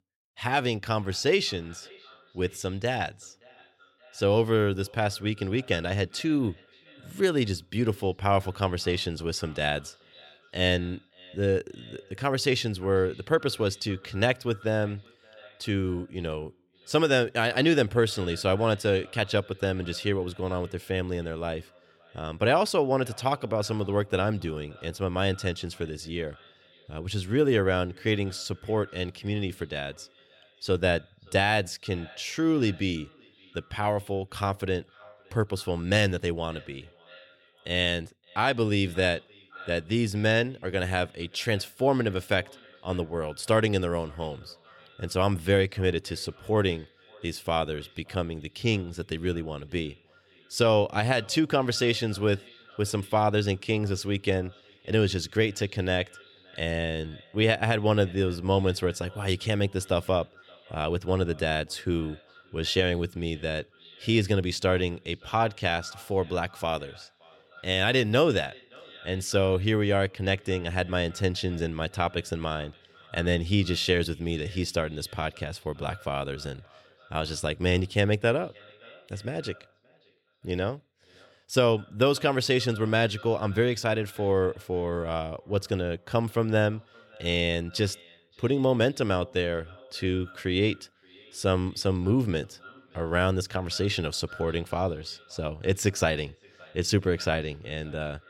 having conversations with some dads so over this past week and weekend i had two really just beautiful powerful conversations with some dads and the the conversations were the purpose was to connect with them to you know some of them, I knew them personally, so I wanted to catch up with them and just hear what was going on with their family and their life. Um, but I also wanted to talk about some of the work that I'm doing and some of my intentions for this year, uh, which is really around creating support and community for dads so that dads can truly be the powerful, confident, purposeful men that they want to be. And I believe that, that these men are going to have a transformative effect on the world, starting in their own homes and so i'm very committed to supporting these fathers becoming the kings that they really want to be so i had two conversations with with some fathers and kings this weekend and it was just great to connect and we had one of those moments where it's like wow you can't make this stuff up uh, with one of the dads who was sharing with me that he is going to be starting a podcast for black fathers and i didn't know that and so here we are connecting i had my intentions and my topics in mind and then he just shares with me that he's starting this podcast for black fathers and i was just like man you can't make that up that's magic you know so those conversations were magical i'm very excited for for uh, what's gonna come from them and just putting momentum out there to create some some movement around this conversation of supporting fathers so it's exciting it's super exciting and